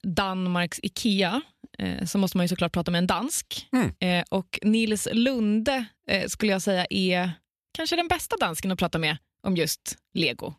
Danmarks IKEA så måste man ju såklart prata med en dansk mm. och Nils Lunde skulle jag säga är Kanske den bästa dansken att prata med om just lego.